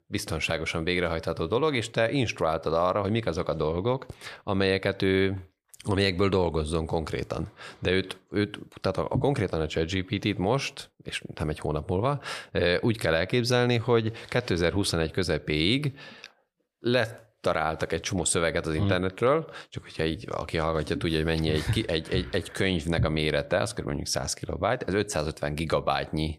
biztonságosan végrehajtható dolog, és te instruáltad arra, hogy mik azok a dolgok, amelyeket ő amelyekből dolgozzon konkrétan. De őt, őt, tehát a, a konkrétan a chatgpt t most, és nem egy hónap múlva, úgy kell elképzelni, hogy 2021 közepéig lett találtak egy csomó szöveget az mm. internetről, csak hogyha így aki hallgatja, tudja, hogy mennyi egy, egy, egy, egy könyvnek a mérete, az kb. 100 kilobájt, ez 550 gigabájtnyi